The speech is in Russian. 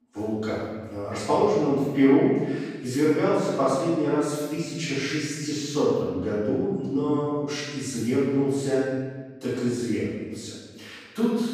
вулкан. Расположен он в Перу, извергался последний раз в 1600 году, но уж извергнулся так извергнулся. Тут